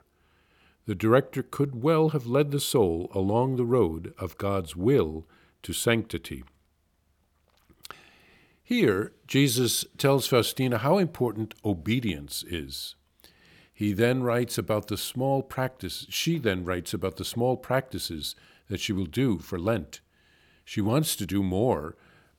the director could well have led the soul along the road of god's will to sanctity. here jesus tells faustina how important obedience is he then writes about the small practice she then writes about the small practices that she will do for lent she wants to do more